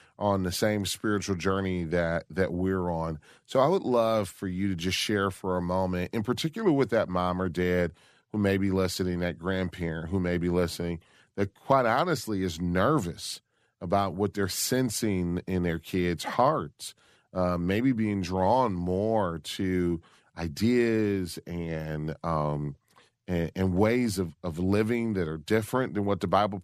on the same spiritual journey that that we're on so i would love for you to just share for a moment in particular with that mom or dad who may be listening that grandparent who may be listening that quite honestly is nervous about what they're sensing in their kids hearts uh, maybe being drawn more to ideas and um and ways of, of living that are different than what the Bible